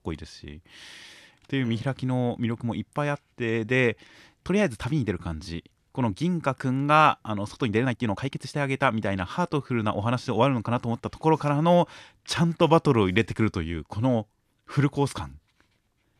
こいいですしという見開きの魅力もいっぱいあってでとりあえず旅に出る感じ。この銀河んがあの外に出れないっていうのを解決してあげたみたいなハートフルなお話で終わるのかなと思ったところからのちゃんとバトルを入れてくるというこのフルコース感、うん